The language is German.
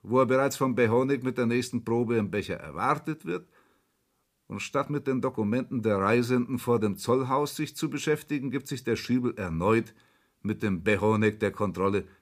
wo er bereits vom Behonig mit der nächsten Probe im Becher erwartet wird, und statt mit den Dokumenten der Reisenden vor dem Zollhaus sich zu beschäftigen, gibt sich der Schübel erneut mit dem Behonek der Kontrolle